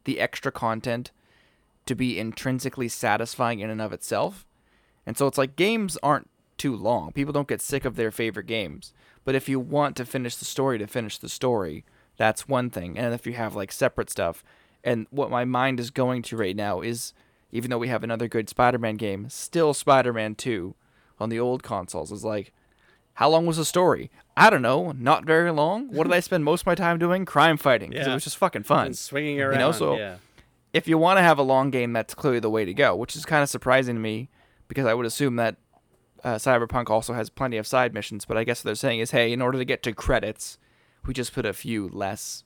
the extra content to be intrinsically satisfying in and of itself, and so it's like games aren't too long. People don't get sick of their favorite games, but if you want to finish the story, to finish the story. That's one thing, and if you have like separate stuff, and what my mind is going to right now is, even though we have another good Spider-Man game, still Spider-Man Two, on the old consoles is like, how long was the story? I don't know, not very long. What did I spend most of my time doing? Crime fighting because yeah. it was just fucking fun, just swinging around. You know? So, yeah. if you want to have a long game, that's clearly the way to go, which is kind of surprising to me, because I would assume that uh, Cyberpunk also has plenty of side missions. But I guess what they're saying is, hey, in order to get to credits. We just put a few less